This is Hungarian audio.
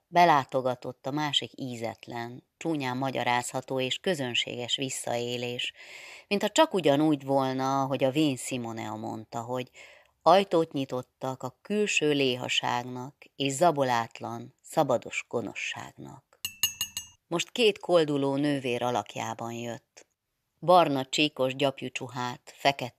belátogatott a másik ízetlen, csúnyán magyarázható és közönséges visszaélés, mint ha csak ugyanúgy volna, hogy a vén Szimonea mondta, hogy ajtót nyitottak a külső léhaságnak és zabolátlan, szabados gonoszságnak most két kolduló nővér alakjában jött. Barna csíkos gyapjucsuhát,